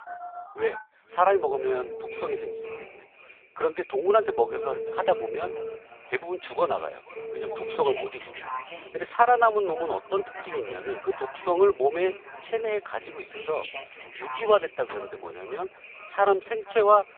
왜? 사람이 먹으면 독성이 생기기 때문에. 그런데 동물한테 먹여서 하다 보면 대부분 죽어나가요 왜냐하면 어머. 독성을 못 이기고 음. 그런데 살아남은 놈은 어떤 특징이 있냐면 그 독성을 몸에 체내에 가지고 있어서 유기화됐다 그러는데 뭐냐면 사람 생체와